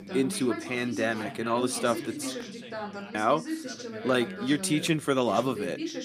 into a pandemic and all the stuff that's now like you're teaching for the love of it